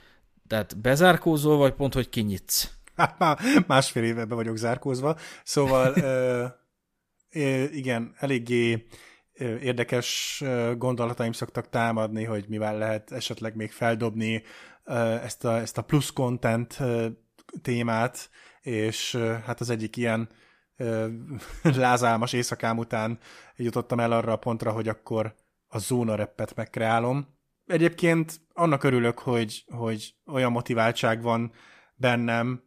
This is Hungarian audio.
Tehát bezárkózol, vagy pont, hogy kinyitsz? Másfél éve vagyok zárkózva. Szóval ö, igen, eléggé érdekes gondolataim szoktak támadni, hogy mivel lehet esetleg még feldobni ezt a, ezt a pluszkontent, témát, és uh, hát az egyik ilyen uh, lázálmas éjszakám után jutottam el arra a pontra, hogy akkor a zónareppet megkreálom. Egyébként annak örülök, hogy, hogy olyan motiváltság van bennem,